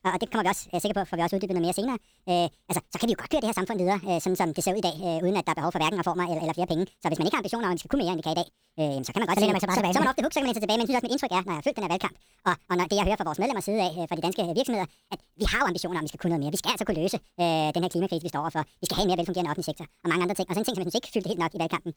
og det kommer vi også er jeg er sikker på, for vi også uddybet noget mere senere, altså, så kan vi jo godt køre det her samfund videre, sådan som det ser ud i dag, uden at der er behov for hverken reformer eller flere penge. Så hvis man ikke har ambitioner om, at vi skal kunne mere, end vi kan i dag, så kan man godt Så sige, man så bare så, tilbage. Så man ofte så kan man læne sig tilbage. Men jeg synes også, at mit indtryk er, når jeg har følt den her valgkamp, og, og når det jeg hører fra vores medlemmer side af, fra de danske virksomheder, vi har jo ambitioner om, at vi skal kunne noget mere. Vi skal altså kunne løse øh, den her klimakrise, vi står overfor. Vi skal have en mere velfungerende offentlig sektor og mange andre ting. Og så en ting, som jeg synes ikke fyldte helt nok i valgkampen.